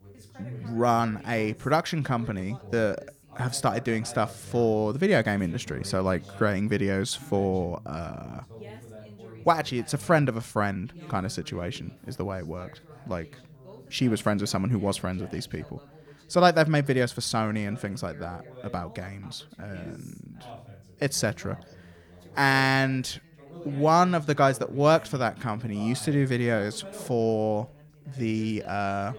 run a production company that have started doing stuff for the video game industry, so like creating videos for, uh, well, actually it's a friend of a friend kind of situation, is the way it worked. like, she was friends with someone who was friends with these people. so like, they've made videos for sony and things like that about games and, etc and one of the guys that worked for that company used to do videos for the uh,